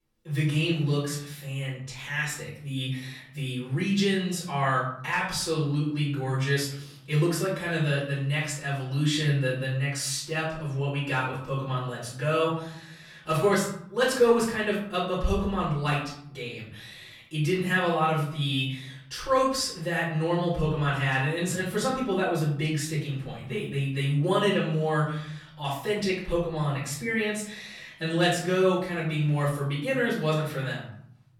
the game looks fantastic. The the regions are absolutely gorgeous. It looks like kind of the the next evolution, the the next step of what we got with Pokemon Let's Go. Of course, Let's Go was kind of a, a Pokemon Light game. It didn't have a lot of the tropes that normal Pokemon had and, and and for some people that was a big sticking point. They they they wanted a more authentic pokemon experience and let's go kind of being more for beginners wasn't for them